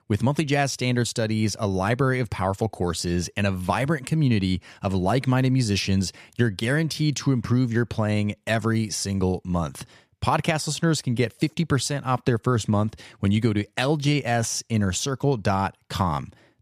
With monthly jazz standard studies, a library of powerful courses, and a vibrant community of like minded musicians, you're guaranteed to improve your playing every single month. Podcast listeners can get 50% off their first month when you go to ljsinnercircle.com